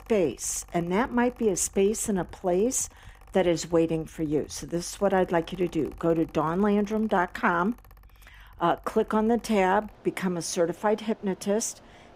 and that might be a space and a place that is waiting for you. So this is what I'd like you to do: go to dawnlandrum.com. Uh, click on the tab become a certified hypnotist